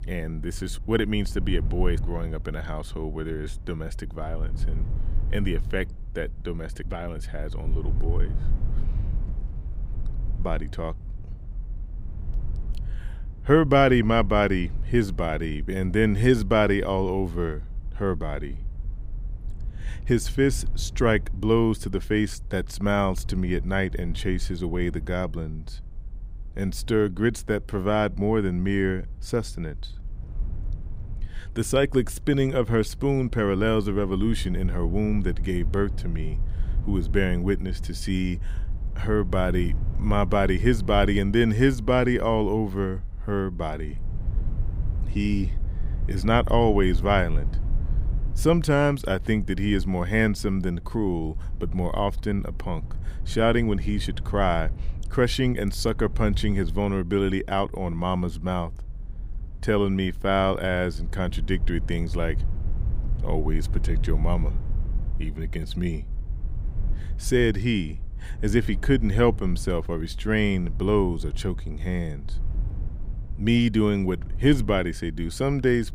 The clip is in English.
and this is what it means to be a boy growing up in a household where there is domestic violence and, and the effect that domestic violence has on little boys. Body talk. Her body, my body, his body, and then his body all over her body. His fist strike blows to the face that smiles to me at night and chases away the goblins. And stir grits that provide more than mere sustenance. The cyclic spinning of her spoon parallels a revolution in her womb that gave birth to me, who is bearing witness to see her body, my body, his body, and then his body all over her body. He is not always violent. Sometimes I think that he is more handsome than cruel, but more often a punk, shouting when he should cry. Crushing and sucker punching his vulnerability out on Mama's mouth, telling me foul as and contradictory things like, Always protect your Mama, even against me, said he, as if he couldn't help himself or restrain blows or choking hands. Me doing what his body say do, some days